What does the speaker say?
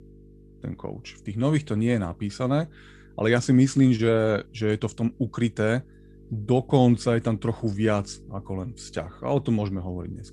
ten coach. V tých nových to nie je napísané, ale ja si myslím, že, že je to v tom ukryté, dokonca je tam trochu viac ako len vzťah. O tom môžeme hovoriť